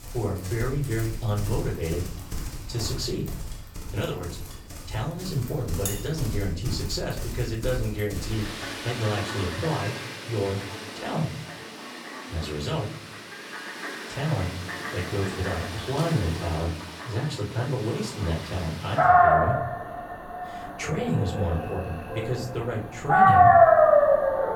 who are very, very unmotivated to succeed. In other words, Talent is important, but it doesn't guarantee success because it doesn't guarantee that you'll actually apply your talent. And as a result, talent that goes without applying the talent is actually kind of a waste in that talent, I think, anyway. Training is more important because the right training